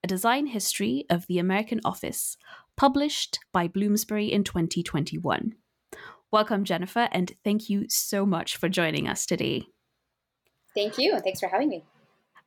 A Design History of the American Office, published by Bloomsbury in 2021. Welcome, Jennifer, and thank you so much for joining us today. Thank you. Thanks for having me.